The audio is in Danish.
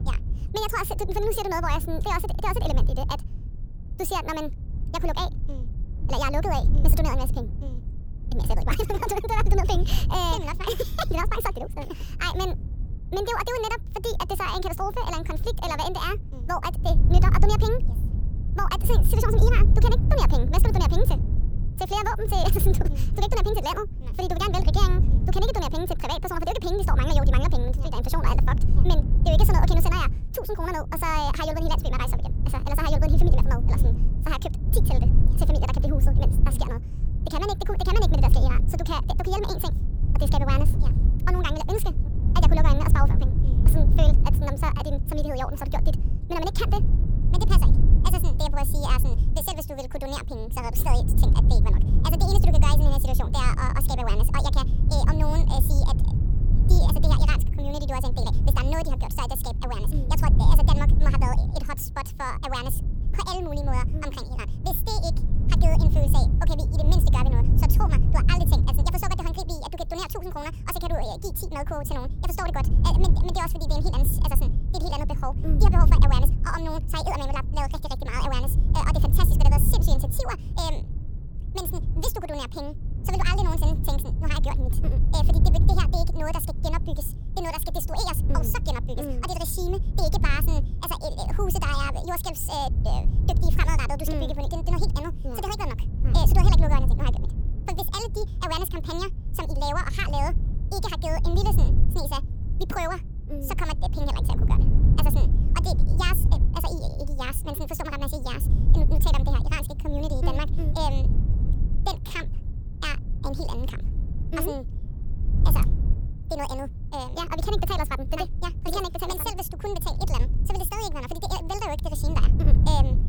Ja. Men jeg tror også, du, for nu siger du noget, hvor jeg sådan, det, er også et, det er også et element i det, at du siger, når man jeg kunne lukke af, mm. eller jeg er lukket af, mm. men så donerede en masse penge. Mm. En masse, jeg ved ikke hvor du, du har i hvert fald doneret penge. Helt min Helt dit Ej, men, men det, er jo, og det er jo netop fordi, at det så er en katastrofe, eller en konflikt, eller hvad end det er, mm. hvor at det nytter at donere penge. Yes. Hvor at sådan en situation som Iran, du kan ikke donere penge. Hvad skal du donere penge til? Til flere våben? Til, altså, sådan, du, mm. du kan ikke donere penge til et landet. Nej. Fordi du vil gerne vælge regeringen mm. Du kan ikke donere penge til privatpersoner For det er jo ikke penge, de står og mangler Jo, de mangler penge, men yeah. fordi der er inflation og alt er fucked yeah. Men det er jo ikke sådan noget Okay, nu sender jeg 1000 kroner ned Og så øh, har jeg hjulpet en hel landsby med at rejse op igen mm. altså, Eller så har jeg hjulpet en hel familie med at få mad Eller sådan. Mm. Så har jeg købt 10 telte yeah. til familier, der kan blive huset Imens der mm. sker noget Det kan man ikke det, kunne, det kan man ikke med det, der sker i Iran Så du kan, det, du kan hjælpe med én ting Og det er at skabe awareness yeah. Og nogle gange vil jeg ønske, at jeg kunne lukke øjnene og spare for nogle penge. Mm. Og sådan føle, at sådan, om så er din samvittighed i orden, ja. så har du gjort dit. Men når man ikke kan det. Men det passer ikke. Altså, sådan, det jeg prøver at sige er, sådan... Hvis, selv hvis du vil kunne donere penge, så havde du stadig tænkt, at det ikke var nok. Altså, det eneste du kan gøre i sådan en her situation, det er at, at skabe awareness. Og jeg kan øh, om nogen øh, sige, at. De, altså Det her iranske community, du også er en del af, hvis der er noget, de har gjort, så er det at skabe awareness. Mm. Jeg tror, at altså Danmark må have været et hotspot for awareness på alle mulige måder mm. omkring Iran. Hvis det ikke har givet en følelse af, okay, vi i det mindste gør vi noget. Så tro mig, du har aldrig tænkt, at sådan, jeg forstår godt det håndgribelige, at du kan donere 1000 kroner, og så kan du give 10 madkurve til nogen. Jeg forstår det godt. Men, men, det er også, fordi det er, en helt anden, altså sådan, det er et helt andet behov. Mm. De har behov for awareness. Og om nogen, så har jeg eddermame lave lavet rigtig, rigtig meget awareness. og det er fantastisk, og der har været sindssyge initiativer. men sådan, hvis du kunne donere penge, så vil du aldrig nogensinde tænke sådan, nu har jeg gjort mit. Æ, fordi det, det her, det er ikke noget, der skal genopbygges. Det er noget, der skal destrueres mm-hmm. og så genopbygges. Mm-hmm. Og det er et regime. Det er ikke bare sådan, altså et, et, et huse, der er jordskælpsdygtigt øh, øh, fremadrettet, du skal mm-hmm. bygge på ny. Det, det er noget helt andet. Ja. Så det havde ikke været nok. Æ, så du havde heller ikke lukket øjnene og tænkt, nu har jeg gjort mit. For hvis alle de awareness-kampagner, som I laver og har lavet, ikke har givet en lille sådan, snes af, vi prøver, mm. så kommer det penge heller ikke til at kunne gøre det. Altså sådan, og det er jeres, altså I, ikke jeres, men sådan, forstår mig ret når jeg siger jeres, nu, nu taler jeg om det her iranske community i Danmark, mm. Mm. Øhm, den kamp er en helt anden kamp. Mm. Og sådan, altså, det er noget andet. Øhm, ja, og vi kan ikke betale os fra den. Det det. Ja, præcis. Vi kan ikke betale Men hvis selv den. hvis du kunne betale et eller andet, så ville det stadig ikke være noget. Fordi det vælter jo ikke det regime, der er. Mm-hmm. Øhm,